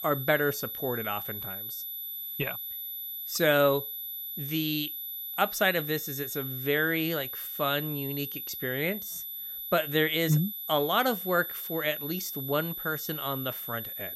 are better supported oftentimes. Yeah. So the upside of this is it's a very like fun unique experience, but there is mm-hmm. a lot of work for at least one person on the front